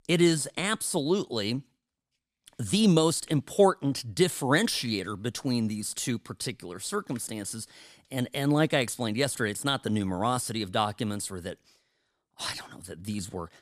it is absolutely the most important differentiator between these two particular circumstances, and and like I explained yesterday, it's not the numerosity of documents, or that I don't know that these were